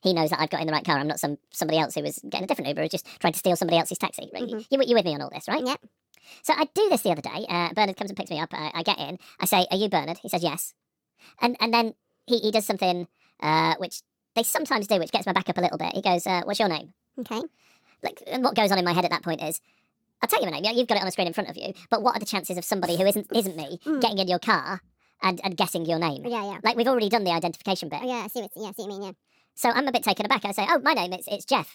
he knows that I've got in the right car. I'm not some somebody else who was getting a different Uber or just trying to steal somebody else's taxi. Mm-hmm. You you with me on all this, right? Yep. So I do this the other day. Uh, Bernard comes and picks me up. I, I get in. I say, "Are you Bernard?" He says, "Yes," and and then he he does something uh, which they sometimes do, which gets my back up a little bit. He goes, uh, "What's your name?" Okay. Like, and what goes on in my head at that point is, I'll tell you my name. You know, you've got it on a screen in front of you. But what are the chances of somebody who isn't isn't me mm. getting in your car? and and guessing your name yeah yeah like we've already done the identification bit oh, yeah, I see what, yeah i see what you mean yeah so i'm a bit taken aback i say oh my name it's it's jeff